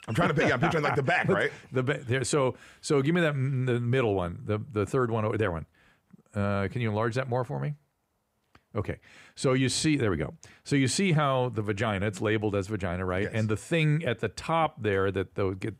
I'm trying to pick. Yeah, I'm picturing like the back, right? The back. The, so, so give me that m- the middle one, the, the third one over there. One, uh, can you enlarge that more for me? Okay. So, you see, there we go. So, you see how the vagina, it's labeled as vagina, right? Yes. And the thing at the top there that though